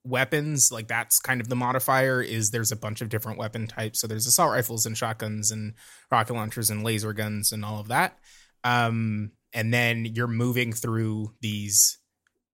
weapons like that's kind of the modifier is there's a bunch of different weapon types so there's assault rifles and shotguns and rocket launchers and laser guns and all of that um and then you're moving through these